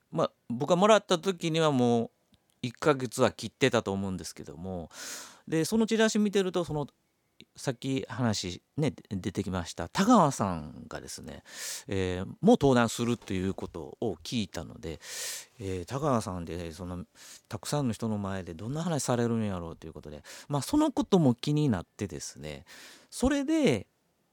まあ、僕がもらった時にはもう1ヶ月は切ってたと思うんですけどもでそのチラシ見てるとそのさっき話、ね、出てきました田川さんがですね、えー、もう登壇するということを聞いたので田、えー、川さんでそのたくさんの人の前でどんな話されるんやろうということで、まあ、そのことも気になってですねそれで